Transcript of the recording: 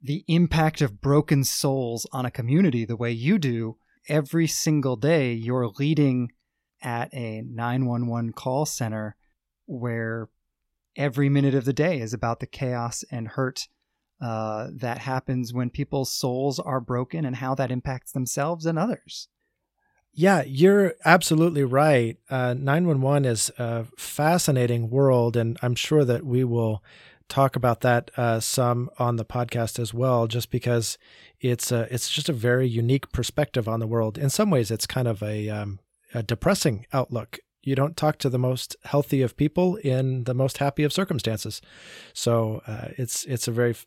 the impact of broken souls on a community the way you do every single day you're leading at a 911 call center where Every minute of the day is about the chaos and hurt uh, that happens when people's souls are broken, and how that impacts themselves and others. Yeah, you're absolutely right. Nine one one is a fascinating world, and I'm sure that we will talk about that uh, some on the podcast as well. Just because it's a, it's just a very unique perspective on the world. In some ways, it's kind of a, um, a depressing outlook. You don't talk to the most healthy of people in the most happy of circumstances, so uh, it's it's a very f-